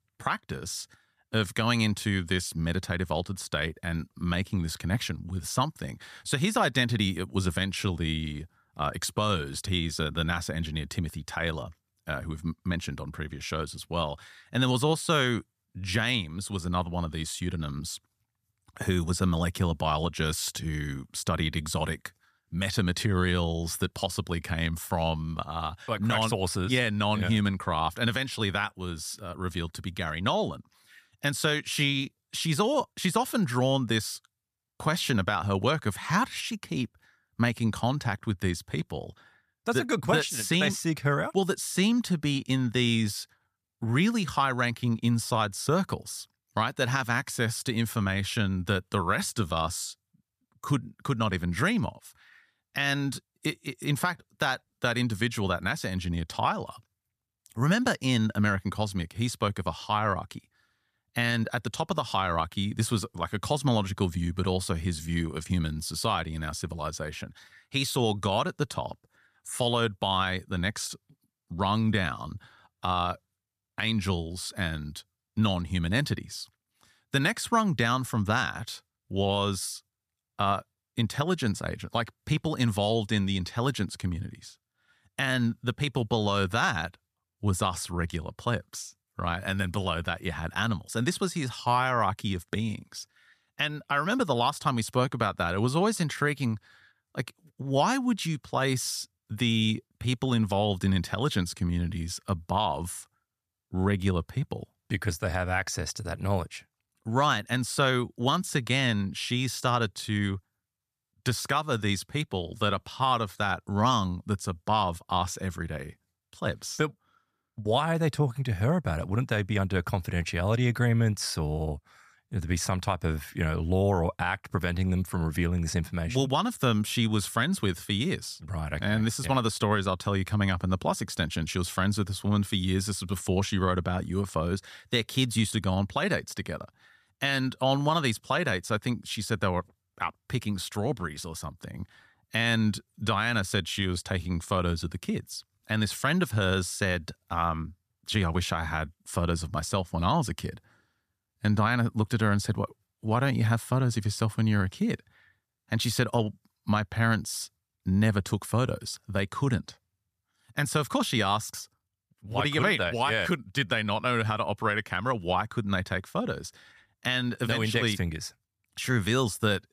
practice of going into this meditative altered state and making this connection with something, so his identity it was eventually uh, exposed. He's uh, the NASA engineer Timothy Taylor, uh, who we've mentioned on previous shows as well. And there was also James, was another one of these pseudonyms, who was a molecular biologist who studied exotic metamaterials that possibly came from uh, like non-sources, yeah, non-human yeah. craft, and eventually that was uh, revealed to be Gary Nolan. And so she, she's, all, she's often drawn this question about her work of how does she keep making contact with these people? That's that, a good question. Seem, they seek her out. Well, that seem to be in these really high ranking inside circles, right? That have access to information that the rest of us could, could not even dream of. And it, it, in fact, that, that individual, that NASA engineer, Tyler, remember in American Cosmic, he spoke of a hierarchy. And at the top of the hierarchy, this was like a cosmological view, but also his view of human society and our civilization. He saw God at the top, followed by the next rung down, uh, angels and non human entities. The next rung down from that was uh, intelligence agents, like people involved in the intelligence communities. And the people below that was us regular plebs. Right. And then below that, you had animals. And this was his hierarchy of beings. And I remember the last time we spoke about that, it was always intriguing. Like, why would you place the people involved in intelligence communities above regular people? Because they have access to that knowledge. Right. And so once again, she started to discover these people that are part of that rung that's above us everyday plebs. But- why are they talking to her about it? Wouldn't they be under confidentiality agreements or you know, there'd be some type of you know law or act preventing them from revealing this information? Well, one of them she was friends with for years. Right. Okay. And this is yeah. one of the stories I'll tell you coming up in the Plus Extension. She was friends with this woman for years. This is before she wrote about UFOs. Their kids used to go on playdates together. And on one of these playdates, I think she said they were out picking strawberries or something. And Diana said she was taking photos of the kids. And this friend of hers said, um, gee, I wish I had photos of myself when I was a kid. And Diana looked at her and said, well, Why don't you have photos of yourself when you're a kid? And she said, Oh, my parents never took photos. They couldn't. And so, of course, she asks, What why do you mean? They? Why yeah. could, Did they not know how to operate a camera? Why couldn't they take photos? And eventually, no she reveals that